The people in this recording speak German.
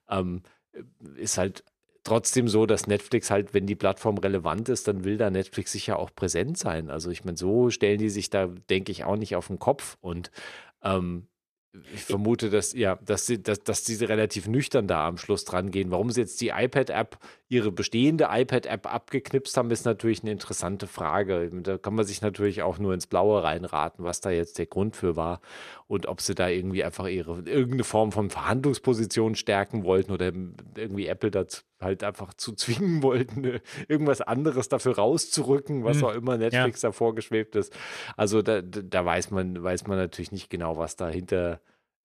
ähm, ist halt trotzdem so, dass Netflix halt, wenn die Plattform relevant ist, dann will da Netflix sicher auch präsent sein. Also ich meine, so stellen die sich da, denke ich, auch nicht auf den Kopf und ähm, ich vermute, dass, ja, dass, sie, dass, dass sie relativ nüchtern da am Schluss dran gehen. Warum sie jetzt die iPad-App, ihre bestehende iPad-App abgeknipst haben, ist natürlich eine interessante Frage. Da kann man sich natürlich auch nur ins Blaue reinraten, was da jetzt der Grund für war und ob sie da irgendwie einfach ihre irgendeine Form von Verhandlungsposition stärken wollten oder irgendwie Apple dazu halt einfach zu zwingen wollten, irgendwas anderes dafür rauszurücken, was auch immer Netflix ja. davor geschwebt ist. Also da, da weiß, man, weiß man natürlich nicht genau, was da hinter,